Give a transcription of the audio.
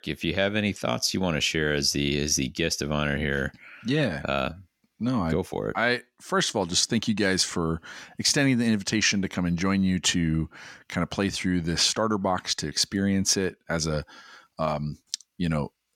If you have any thoughts you want to share as the as the guest of honor here, yeah, uh, no, go I go for it. I first of all just thank you guys for extending the invitation to come and join you to kind of play through this starter box to experience it as a um, you know